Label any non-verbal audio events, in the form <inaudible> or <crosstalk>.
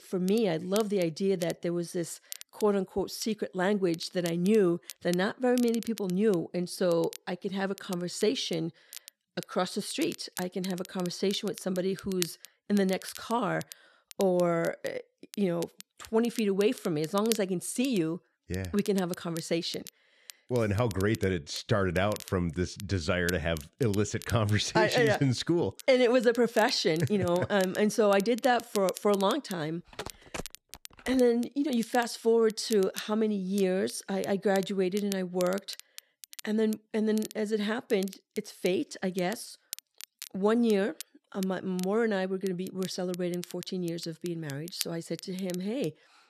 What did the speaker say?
for me i love the idea that there was this quote-unquote secret language that i knew that not very many people knew and so i could have a conversation across the street i can have a conversation with somebody who's in the next car or you know 20 feet away from me as long as i can see you yeah. we can have a conversation well, and how great that it started out from this desire to have illicit conversations I, I, I. in school, and it was a profession, you know. <laughs> um, and so I did that for, for a long time, and then you know you fast forward to how many years I, I graduated and I worked, and then and then as it happened, it's fate, I guess. One year, my um, Moore and I were going to be we celebrating fourteen years of being married. So I said to him, "Hey,